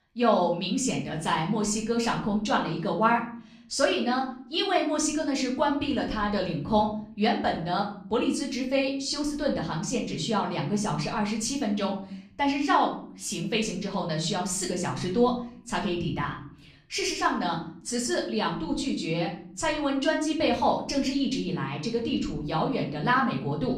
又明显的在墨西哥上空转了一个弯儿。所以呢，因为墨西哥呢是关闭了它的领空，原本呢伯利兹直飞休斯顿的航线只需要两个小时二十七分钟，但是绕行飞行之后呢，需要四个小时多才可以抵达。事实上呢，此次两度拒绝蔡英文专机背后，正是一直以来这个地处遥远的拉美国度